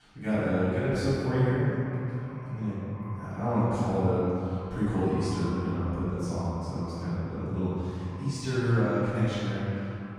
we got a good episode for you here. I mean, I. I don't want to call it a prequel to Easter. You know, I played that song. So it was kind of a little Easter uh, connection there.